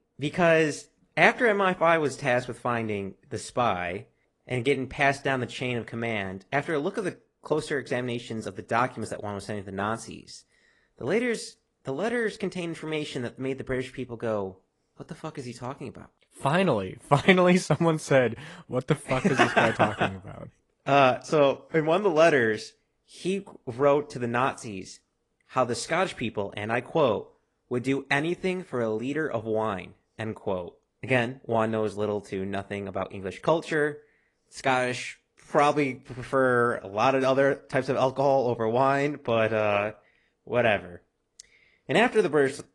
because after MI5 was tasked with finding the spy and getting passed down the chain of command, after a look at the closer examinations of the documents that Juan was sending to the Nazis, the letters the letters contained information that made the British people go, "What the fuck is he talking about?" Finally, finally, someone said, "What the fuck is this guy talking about?" Uh, so, in one of the letters, he wrote to the Nazis how the Scottish people, and I quote, would do anything for a liter of wine, end quote. Again, Juan knows little to nothing about English culture. Scottish probably prefer a lot of other types of alcohol over wine, but uh, whatever. And after the British